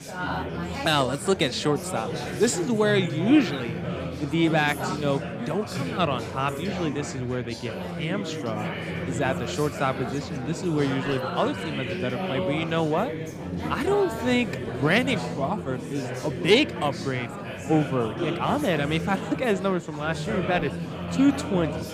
Now uh, let's look at shortstop. This is where usually the D-backs, you know, don't come out on top. Usually this is where they get hamstrung. Is at the shortstop position. This is where usually the other team has a better play. But you know what? I don't think Brandon Crawford is a big upgrade. Over Nick Ahmed. I mean, if I look at his numbers from last year, he batted